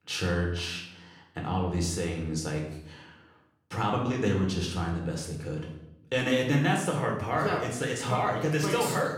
church and all of these things like probably they were just trying the best they could and then that's the hard part. Yeah. It's it's hard cuz it like, still hurt,